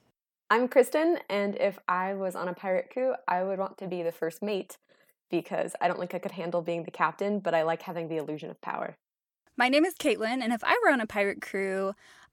I'm Kristen, and if I was on a pirate crew, I would want to be the first mate, because I don't think I could handle being the captain, but I like having the illusion of power. My name is Caitlin, and if I were on a pirate crew,